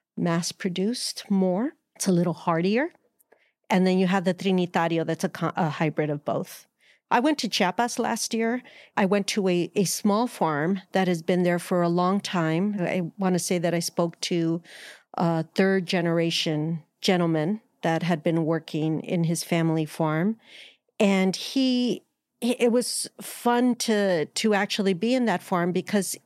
mass produced more it's a little hardier and then you have the trinitario that's a, a hybrid of both I went to Chiapas last year. I went to a, a small farm that has been there for a long time. I want to say that I spoke to a third generation gentleman that had been working in his family farm, and he it was fun to to actually be in that farm because